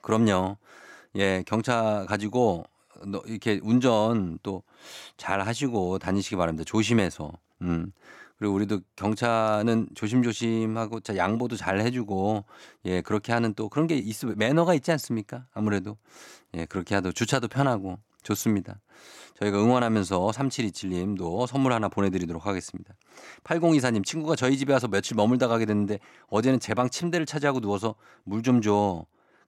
그럼요. 예, 경차 가지고 이렇게 운전 또잘 하시고 다니시기 바랍니다. 조심해서. 음. 그리고 우리도 경차는 조심조심하고 양보도 잘 해주고 예 그렇게 하는 또 그런 게있면 매너가 있지 않습니까? 아무래도 예 그렇게 하도 주차도 편하고. 좋습니다. 저희가 응원하면서 3727님도 선물 하나 보내드리도록 하겠습니다. 8024님 친구가 저희 집에 와서 며칠 머물다 가게 됐는데 어제는 제방 침대를 차지하고 누워서 물좀 줘.